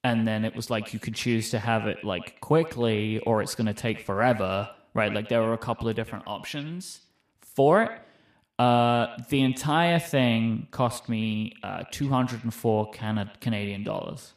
and then it was like you could choose to have it like quickly or it's going to take forever, right? Like there were a couple of different options for it. Uh, the entire thing cost me uh, two hundred and four Can- Canadian dollars.